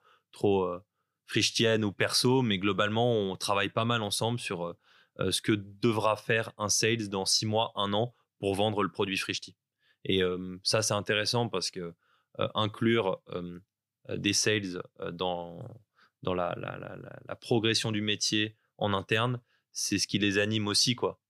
trop euh, frishtiennes ou perso, mais globalement, on travaille pas mal ensemble sur euh, ce que devra faire un sales dans six mois, un an pour vendre le produit Frishti. Et euh, ça, c'est intéressant parce que euh, inclure. Euh, euh, des sales euh, dans, dans la, la, la, la progression du métier en interne, c'est ce qui les anime aussi. quoi.